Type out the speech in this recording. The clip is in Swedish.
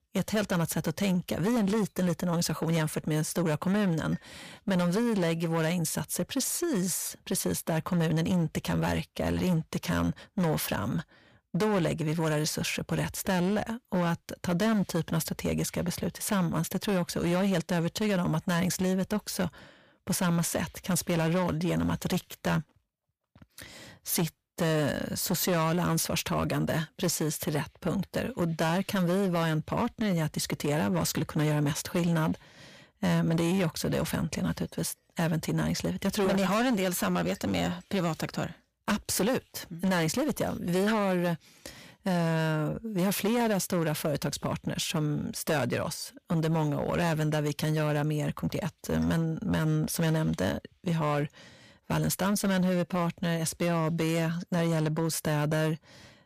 är ett helt annat sätt att tänka. Vi är en liten, liten organisation jämfört med den stora kommunen, men om vi lägger våra insatser precis, precis där kommunen inte kan verka eller inte kan nå fram då lägger vi våra resurser på rätt ställe. Och att ta den typen av strategiska beslut tillsammans, det tror jag också, och jag är helt övertygad om att näringslivet också på samma sätt kan spela roll genom att rikta sitt eh, sociala ansvarstagande precis till rätt punkter. Och där kan vi vara en partner i att diskutera vad skulle kunna göra mest skillnad. Eh, men det är ju också det offentliga naturligtvis, även till näringslivet. Jag tror men ni har en del samarbete med privata aktörer? Absolut, näringslivet ja. Vi har, eh, vi har flera stora företagspartners som stödjer oss under många år, även där vi kan göra mer konkret. Men, men som jag nämnde, vi har Wallenstam som är en huvudpartner, SBAB när det gäller bostäder